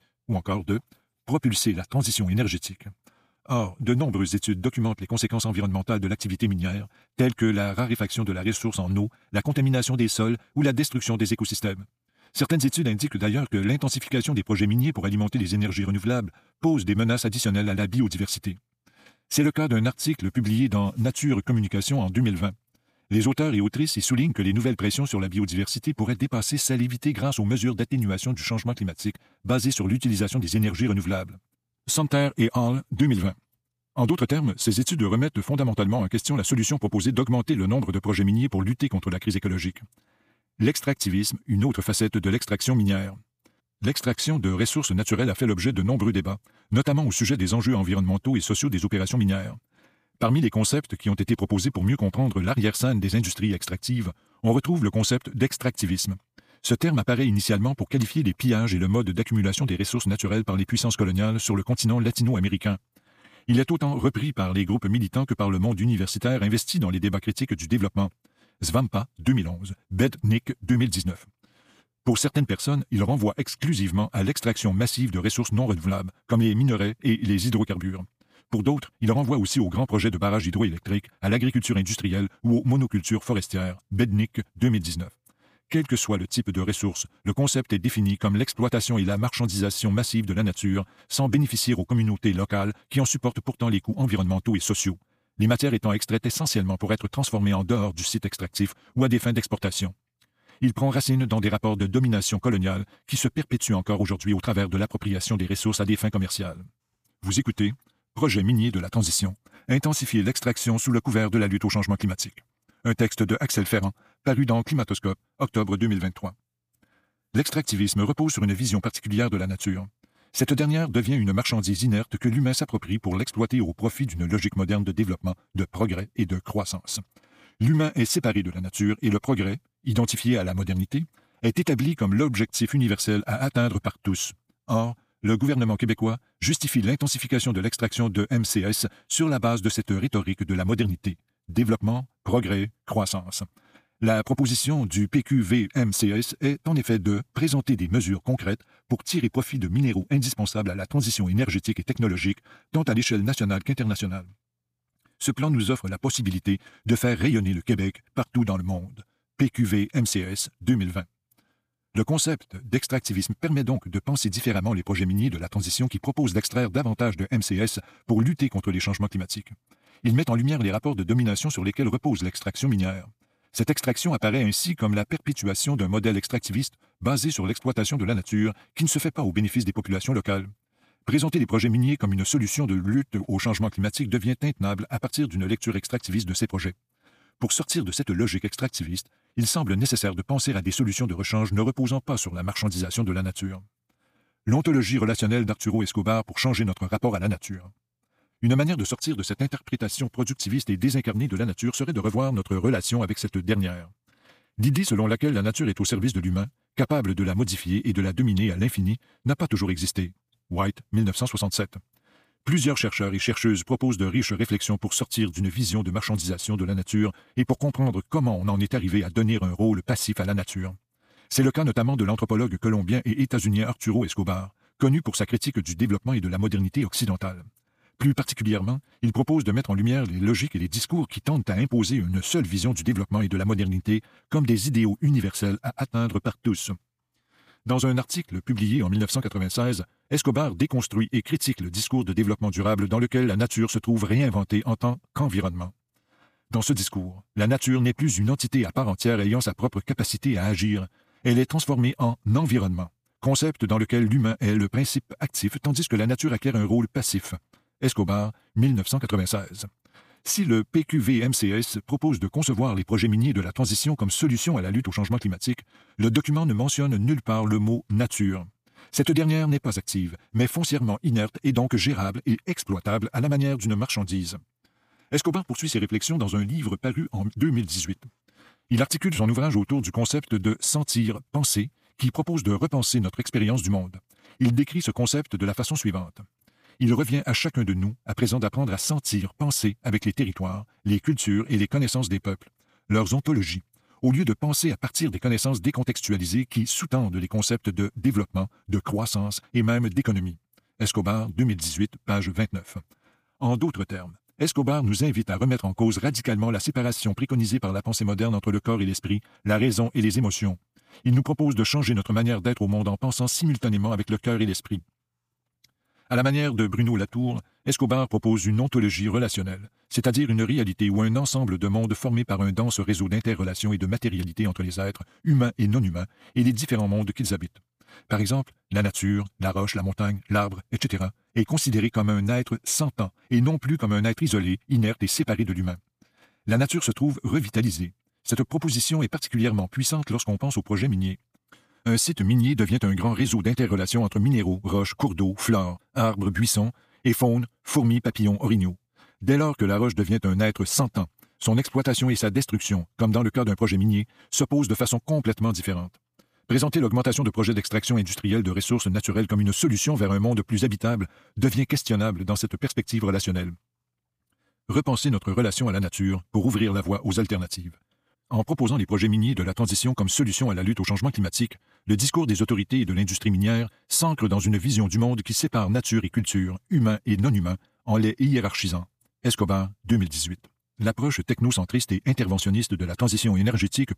ou encore de propulser la transition énergétique. Or, de nombreuses études documentent les conséquences environnementales de l'activité minière, telles que la raréfaction de la ressource en eau la contamination des sols ou la destruction des écosystèmes. Certaines études indiquent d'ailleurs que l'intensification des projets miniers pour alimenter les énergies renouvelables pose des menaces additionnelles à la biodiversité. C'est le cas d'un article publié dans Nature Communication en 2020. Les auteurs et autrices y soulignent que les nouvelles pressions sur la biodiversité pourraient dépasser celles évitées grâce aux mesures d'atténuation du changement climatique basées sur l'utilisation des énergies renouvelables. Santer et Hall, 2020. En d'autres termes, ces études remettent fondamentalement en question la solution proposée d'augmenter le nombre de projets miniers pour lutter contre la crise écologique. L'extractivisme une autre facette de l'extraction minière. L'extraction de ressources naturelles a fait l'objet de nombreux débats, notamment au sujet des enjeux environnementaux et sociaux des opérations minières. Parmi les concepts qui ont été proposés pour mieux comprendre l'arrière-scène des industries extractives, on retrouve le concept d'extractivisme. Ce terme apparaît initialement pour qualifier les pillages et le mode d'accumulation des ressources naturelles par les puissances coloniales sur le continent latino-américain. Il est autant repris par les groupes militants que par le monde universitaire investi dans les débats critiques du développement. Svampa 2011, Bednik 2019. Pour certaines personnes, il renvoie exclusivement à l'extraction massive de ressources non renouvelables, comme les minerais et les hydrocarbures. Pour d'autres, il renvoie aussi aux grands projets de barrages hydroélectriques, à l'agriculture industrielle ou aux monocultures forestières. Bednik 2019. Quel que soit le type de ressources, le concept est défini comme l'exploitation et la marchandisation massive de la nature sans bénéficier aux communautés locales qui en supportent pourtant les coûts environnementaux et sociaux, les matières étant extraites essentiellement pour être transformées en dehors du site extractif ou à des fins d'exportation. Il prend racine dans des rapports de domination coloniale, qui se perpétue encore aujourd'hui au travers de l'appropriation des ressources à des fins commerciales. Vous écoutez Projet minier de la transition, intensifier l'extraction sous le couvert de la lutte au changement climatique. Un texte de Axel Ferrand paru dans Climatoscope, octobre 2023. L'extractivisme repose sur une vision particulière de la nature. Cette dernière devient une marchandise inerte que l'humain s'approprie pour l'exploiter au profit d'une logique moderne de développement, de progrès et de croissance. L'humain est séparé de la nature et le progrès, identifié à la modernité, est établi comme l'objectif universel à atteindre par tous. Or, le gouvernement québécois justifie l'intensification de l'extraction de MCS sur la base de cette rhétorique de la modernité, développement, progrès, croissance. La proposition du PQVMCS est en effet de présenter des mesures concrètes pour tirer profit de minéraux indispensables à la transition énergétique et technologique, tant à l'échelle nationale qu'internationale. Ce plan nous offre la possibilité de faire rayonner le Québec partout dans le monde. PQV MCS 2020. Le concept d'extractivisme permet donc de penser différemment les projets miniers de la transition qui proposent d'extraire davantage de MCS pour lutter contre les changements climatiques. Il met en lumière les rapports de domination sur lesquels repose l'extraction minière. Cette extraction apparaît ainsi comme la perpétuation d'un modèle extractiviste basé sur l'exploitation de la nature qui ne se fait pas au bénéfice des populations locales. Présenter des projets miniers comme une solution de lutte au changement climatique devient intenable à partir d'une lecture extractiviste de ces projets. Pour sortir de cette logique extractiviste, il semble nécessaire de penser à des solutions de rechange ne reposant pas sur la marchandisation de la nature. L'ontologie relationnelle d'Arturo Escobar pour changer notre rapport à la nature. Une manière de sortir de cette interprétation productiviste et désincarnée de la nature serait de revoir notre relation avec cette dernière. L'idée selon laquelle la nature est au service de l'humain. Capable de la modifier et de la dominer à l'infini, n'a pas toujours existé. White, 1967. Plusieurs chercheurs et chercheuses proposent de riches réflexions pour sortir d'une vision de marchandisation de la nature et pour comprendre comment on en est arrivé à donner un rôle passif à la nature. C'est le cas notamment de l'anthropologue colombien et états-unien Arturo Escobar. Connu pour sa critique du développement et de la modernité occidentale. Plus particulièrement, il propose de mettre en lumière les logiques et les discours qui tendent à imposer une seule vision du développement et de la modernité comme des idéaux universels à atteindre par tous. Dans un article publié en 1996, Escobar déconstruit et critique le discours de développement durable dans lequel la nature se trouve réinventée en tant qu'environnement. Dans ce discours, la nature n'est plus une entité à part entière ayant sa propre capacité à agir, elle est transformée en environnement, concept dans lequel l'humain est le principe actif tandis que la nature acquiert un rôle passif, Escobar, 1996. Si le PQVMCS propose de concevoir les projets miniers de la transition comme solution à la lutte au changement climatique, le document ne mentionne nulle part le mot nature. Cette dernière n'est pas active, mais foncièrement inerte et donc gérable et exploitable à la manière d'une marchandise. Escobar poursuit ses réflexions dans un livre paru en 2018. Il articule son ouvrage autour du concept de sentir-penser qui propose de repenser notre expérience du monde. Il décrit ce concept de la façon suivante. Il revient à chacun de nous, à présent, d'apprendre à sentir-penser avec les territoires, les cultures et les connaissances des peuples. Leurs ontologies, au lieu de penser à partir des connaissances décontextualisées qui sous-tendent les concepts de développement, de croissance et même d'économie. Escobar, 2018, page 29. En d'autres termes, Escobar nous invite à remettre en cause radicalement la séparation préconisée par la pensée moderne entre le corps et l'esprit, la raison et les émotions. Il nous propose de changer notre manière d'être au monde en pensant simultanément avec le cœur et l'esprit. À la manière de Bruno Latour, Escobar propose une ontologie relationnelle, c'est-à-dire une réalité ou un ensemble de mondes formés par un dense réseau d'interrelations et de matérialités entre les êtres, humains et non-humains, et les différents mondes qu'ils habitent. Par exemple, la nature, la roche, la montagne, l'arbre, etc., est considérée comme un être sans temps et non plus comme un être isolé, inerte et séparé de l'humain. La nature se trouve revitalisée. Cette proposition est particulièrement puissante lorsqu'on pense aux projets miniers. Un site minier devient un grand réseau d'interrelations entre minéraux, roches, cours d'eau, fleurs, arbres, buissons, et faune, fourmis, papillons, orignaux. Dès lors que la roche devient un être sentant, son exploitation et sa destruction, comme dans le cas d'un projet minier, s'opposent de façon complètement différente. Présenter l'augmentation de projets d'extraction industrielle de ressources naturelles comme une solution vers un monde plus habitable devient questionnable dans cette perspective relationnelle. Repenser notre relation à la nature pour ouvrir la voie aux alternatives. En proposant les projets miniers de la transition comme solution à la lutte au changement climatique, le discours des autorités et de l'industrie minière s'ancre dans une vision du monde qui sépare nature et culture, humains et non-humains, en les hiérarchisant. Escobar, 2018. L'approche technocentriste et interventionniste de la transition énergétique